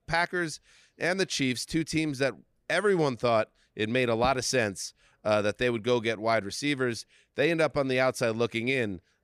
Packers and the Chiefs, two teams that everyone thought it made a lot of sense. Uh, that they would go get wide receivers. they end up on the outside looking in